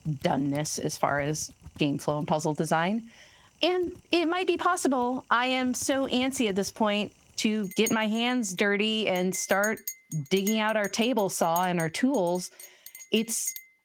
doneness as far as game flow and puzzle design. And it might be possible, I am so antsy at this point, to get my hands dirty and start digging out our table saw and our tools it's